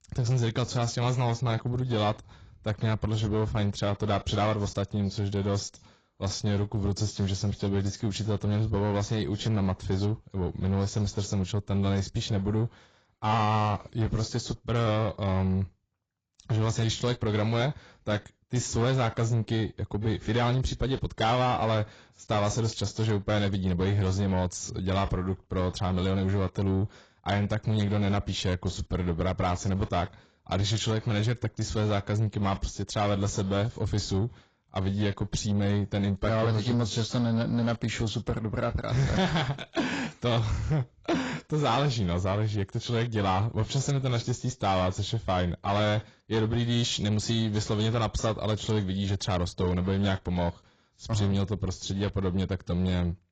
Tak jsem si říkal, co já s těma znalostmi jako budu dělat, tak mě napadlo, že by bylo fajn třeba to dá předávat v ostatním, což jde dost vlastně ruku v ruce s tím, že jsem chtěl být vždycky učitel, to mě zbavilo, vlastně i učím na matfizu, nebo minulý semestr jsem učil, tenhle nejspíš nebudu, a je prostě super, že vlastně když člověk programuje, tak ty svoje zákazníky jakoby v ideálním případě potkává, ale stává se dost často, že úplně nevidí nebo jich hrozně moc, dělá produkt pro třeba miliony uživatelů a jen tak mu někdo nenapíše jako super dobrá práce nebo tak. A když je člověk manažer, tak ty své zákazníky má prostě třeba vedle sebe v ofisu, a vidí jako přímej ten impact. No, ale ty ti moc často nenapíšou super dobrá práce. to, to záleží, no, záleží, jak to člověk dělá. Občas se mi to naštěstí stává, což je fajn, ale je dobrý, když nemusí vysloveně to napsat, ale člověk vidí, že třeba rostou, nebo jim nějak pomoh, zpřímil to prostředí a podobně, tak to mě,